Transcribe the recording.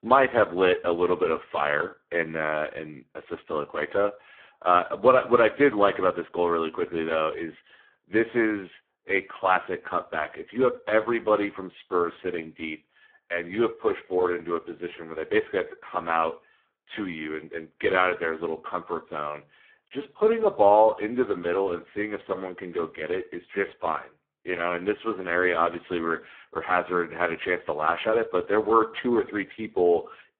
might have lit a little bit of fire in uh, in Assist pilicueta uh, what, I, what i did like about this goal really quickly though is this is a classic cutback if you have everybody from spurs sitting deep and you have pushed forward into a position where they basically have to come out to you and, and get out of their little comfort zone just putting a ball into the middle and seeing if someone can go get it is just fine you know and this was an area obviously where, where hazard had a chance to lash at it but there were two or three people